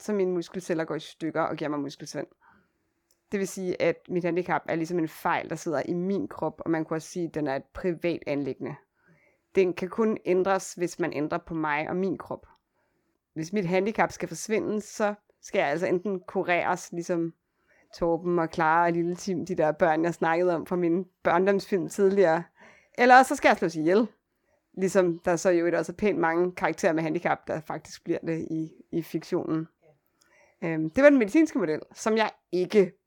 så mine muskelceller går i stykker og giver mig muskelsvand. Det vil sige, at mit handicap er ligesom en fejl, der sidder i min krop, og man kunne også sige, at den er et privat anlæggende. Den kan kun ændres, hvis man ændrer på mig og min krop hvis mit handicap skal forsvinde, så skal jeg altså enten kureres, ligesom Torben og klare og Lille Tim, de der børn, jeg snakkede om fra min børndomsfilm tidligere, eller så skal jeg slås ihjel. Ligesom der så jo er også pænt mange karakterer med handicap, der faktisk bliver det i, i fiktionen. Øhm, det var den medicinske model, som jeg ikke